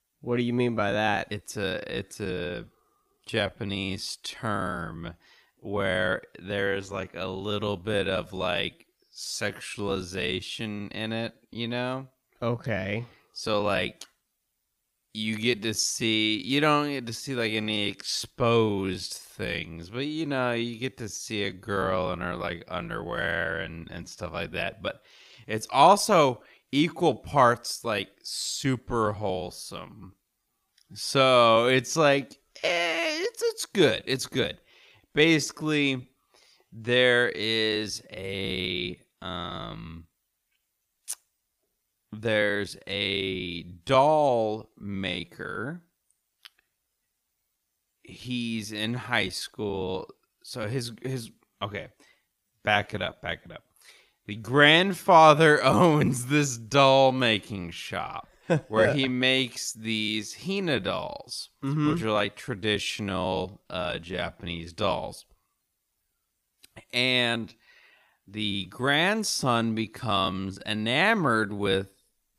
What do you mean by that? It's a it's a Japanese term where there is like a little bit of like sexualization in it, you know. Okay. So like, you get to see you don't get to see like any exposed things, but you know you get to see a girl in her like underwear and, and stuff like that. But it's also equal parts like super wholesome. So it's like eh, it's it's good. It's good. Basically, there is a um. There's a doll maker. He's in high school, so his his okay. Back it up, back it up. The grandfather owns this doll making shop where he makes these Hina dolls, mm-hmm. which are like traditional uh, Japanese dolls. And the grandson becomes enamored with